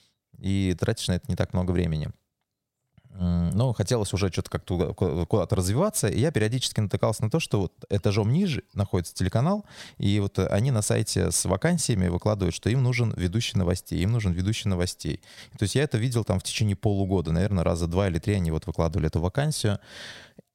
и тратишь на это не так много времени но хотелось уже что-то как-то куда-то развиваться, и я периодически натыкался на то, что вот этажом ниже находится телеканал, и вот они на сайте с вакансиями выкладывают, что им нужен ведущий новостей, им нужен ведущий новостей. то есть я это видел там в течение полугода, наверное, раза два или три они вот выкладывали эту вакансию,